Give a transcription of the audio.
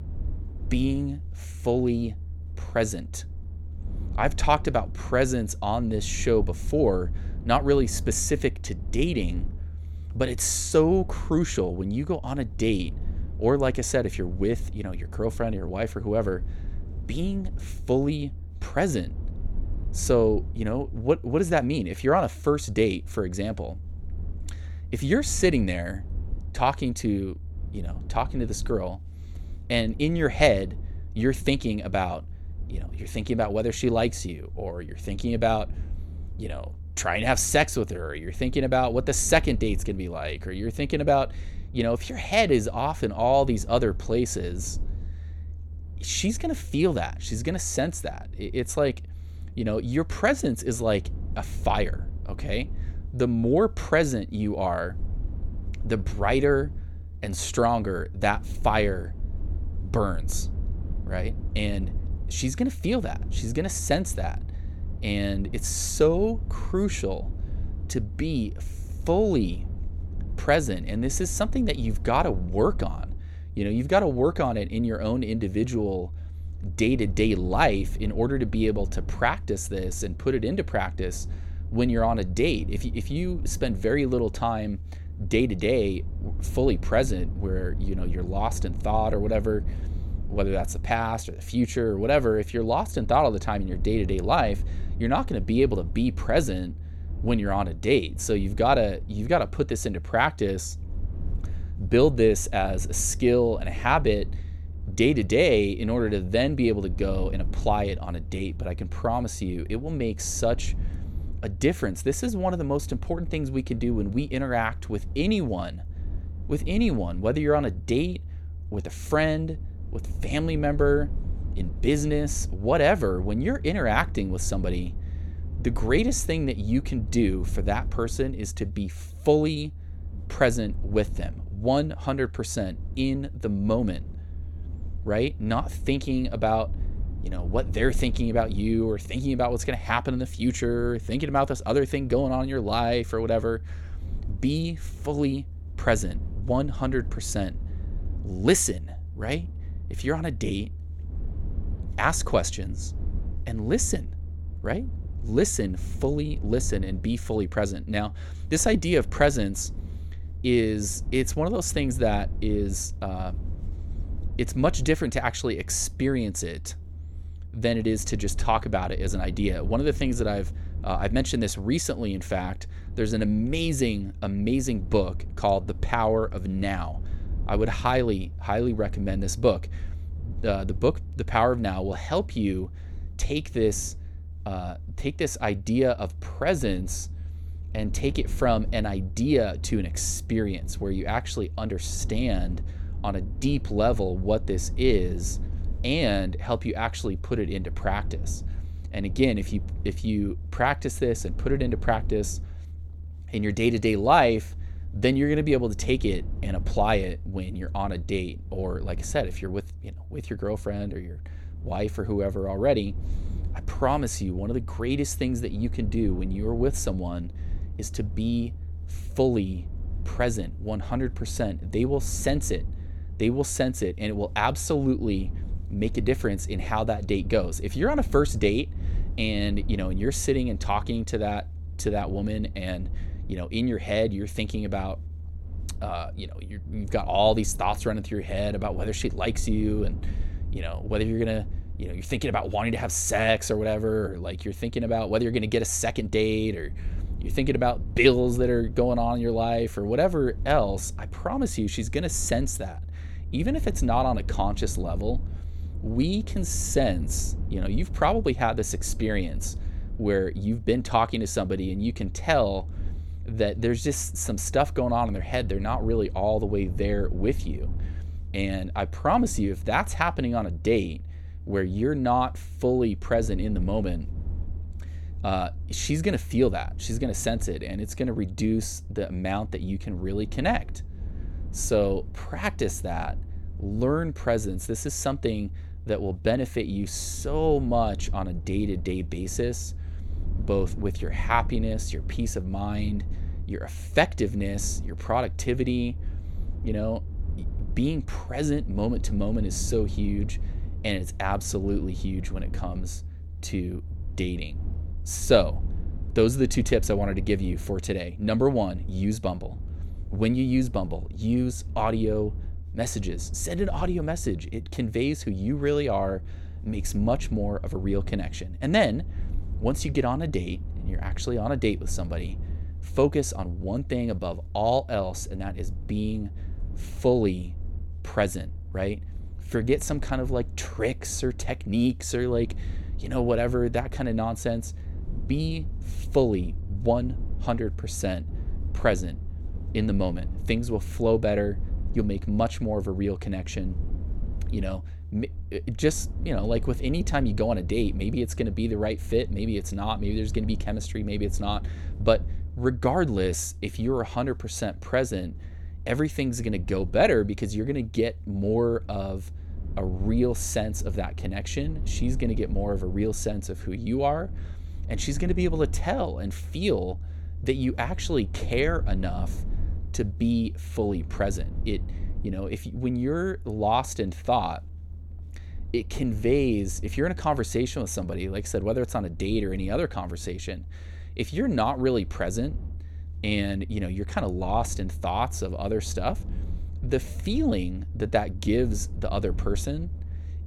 Being fully present. I've talked about presence on this show before, not really specific to dating, but it's so crucial when you go on a date or like I said if you're with, you know, your girlfriend or your wife or whoever, being fully present. So, you know, what what does that mean? If you're on a first date, for example, if you're sitting there talking to, you know, talking to this girl and in your head you're thinking about you know you're thinking about whether she likes you or you're thinking about you know trying to have sex with her or you're thinking about what the second date's going to be like or you're thinking about you know if your head is off in all these other places she's going to feel that she's going to sense that it's like you know your presence is like a fire okay the more present you are the brighter and stronger that fire burns right and she's going to feel that she's going to sense that and it's so crucial to be fully present and this is something that you've got to work on you know you've got to work on it in your own individual day-to-day life in order to be able to practice this and put it into practice when you're on a date if if you spend very little time day-to-day fully present where you know you're lost in thought or whatever whether that's the past or the future or whatever, if you're lost in thought all the time in your day-to-day life, you're not gonna be able to be present when you're on a date. So you've gotta, you've gotta put this into practice, build this as a skill and a habit day to day in order to then be able to go and apply it on a date. But I can promise you it will make such a difference. This is one of the most important things we can do when we interact with anyone, with anyone, whether you're on a date, with a friend with family member in business whatever when you're interacting with somebody the greatest thing that you can do for that person is to be fully present with them 100% in the moment right not thinking about you know what they're thinking about you or thinking about what's going to happen in the future thinking about this other thing going on in your life or whatever be fully present 100% listen right if you're on a date ask questions and listen right listen fully listen and be fully present now this idea of presence is it's one of those things that is uh, it's much different to actually experience it than it is to just talk about it as an idea one of the things that i've uh, i've mentioned this recently in fact there's an amazing amazing book called the power of now i would highly highly recommend this book uh, the book the power of now will help you take this uh, take this idea of presence and take it from an idea to an experience where you actually understand on a deep level what this is and help you actually put it into practice and again if you if you practice this and put it into practice in your day-to-day life then you're going to be able to take it and apply it when you're on a date or like I said if you're with you know with your girlfriend or your wife or whoever already i promise you one of the greatest things that you can do when you're with someone is to be fully present 100% they will sense it they will sense it and it will absolutely make a difference in how that date goes if you're on a first date and you know and you're sitting and talking to that to that woman and you know, in your head you're thinking about, uh, you know, you've got all these thoughts running through your head about whether she likes you and, you know, whether you're gonna, you know, you're thinking about wanting to have sex or whatever or like you're thinking about whether you're gonna get a second date or you're thinking about bills that are going on in your life or whatever else. i promise you, she's gonna sense that. even if it's not on a conscious level, we can sense, you know, you've probably had this experience where you've been talking to somebody and you can tell, that there's just some stuff going on in their head. They're not really all the way there with you. And I promise you, if that's happening on a date where you're not fully present in the moment, uh, she's gonna feel that. She's gonna sense it and it's gonna reduce the amount that you can really connect. So practice that, learn presence. This is something that will benefit you so much on a day to day basis. Both with your happiness, your peace of mind, your effectiveness, your productivity. You know, being present moment to moment is so huge and it's absolutely huge when it comes to dating. So, those are the two tips I wanted to give you for today. Number one, use Bumble. When you use Bumble, use audio messages, send an audio message. It conveys who you really are, makes much more of a real connection. And then, once you get on a date and you're actually on a date with somebody, focus on one thing above all else, and that is being fully present, right? Forget some kind of like tricks or techniques or like, you know, whatever, that kind of nonsense. Be fully 100% present in the moment. Things will flow better. You'll make much more of a real connection you know just you know like with any time you go on a date maybe it's going to be the right fit maybe it's not maybe there's going to be chemistry maybe it's not but regardless if you're 100% present everything's going to go better because you're going to get more of a real sense of that connection she's going to get more of a real sense of who you are and she's going to be able to tell and feel that you actually care enough to be fully present it you know if when you're lost in thought it conveys if you're in a conversation with somebody like i said whether it's on a date or any other conversation if you're not really present and you know you're kind of lost in thoughts of other stuff the feeling that that gives the other person